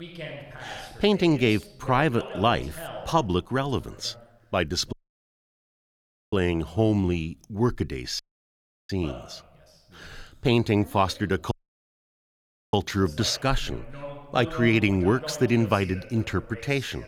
Painting gave private life public relevance by displaying homely, workaday scenes. Painting fostered a culture of discussion. By creating works that invited interpretation.